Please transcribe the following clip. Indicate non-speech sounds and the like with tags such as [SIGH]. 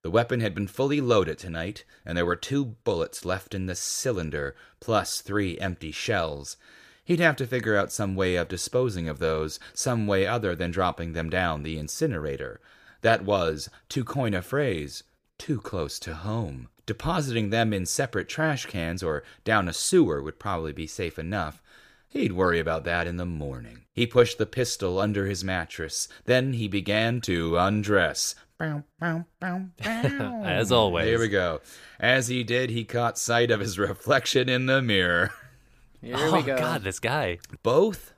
The weapon had been fully loaded tonight, and there were two bullets left in the cylinder, plus three empty shells he'd have to figure out some way of disposing of those some way other than dropping them down the incinerator that was to coin a phrase too close to home depositing them in separate trash cans or down a sewer would probably be safe enough he'd worry about that in the morning. he pushed the pistol under his mattress then he began to undress bow, bow, bow, bow. [LAUGHS] as always here we go as he did he caught sight of his reflection in the mirror. [LAUGHS] Here oh we go. God! This guy. Both